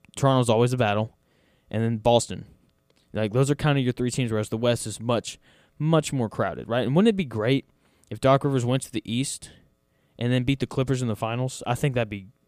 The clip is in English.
toronto's always a battle. and then boston. Like those are kind of your three teams, whereas the West is much, much more crowded, right? And wouldn't it be great if Doc Rivers went to the East and then beat the Clippers in the finals? I think that'd be